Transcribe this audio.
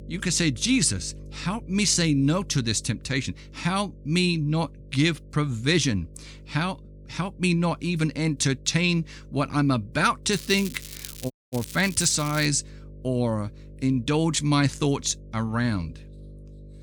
you can say jesus help me say no to this temptation help me not give provision how Help me not even entertain what I'm about to think or fantasize or indulge my thoughts around.